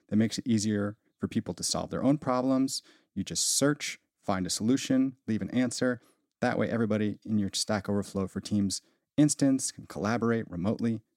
that makes it easier for people to solve their own problems you just search find a solution leave an answer that way everybody in your stack overflow for teams instance can collaborate remotely